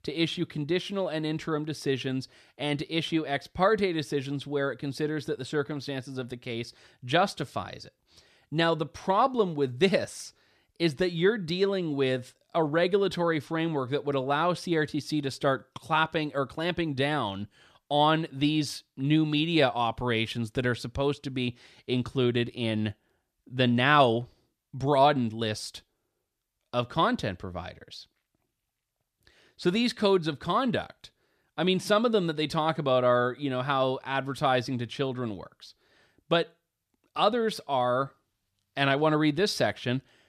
to issue conditional and interim decisions and to issue ex parte decisions where it considers that the circumstances of the case justifies it now the problem with this is that you're dealing with a regulatory framework that would allow crtc to start clapping or clamping down on these new media operations that are supposed to be included in the now Broadened list of content providers. So these codes of conduct, I mean, some of them that they talk about are, you know, how advertising to children works. But others are, and I want to read this section,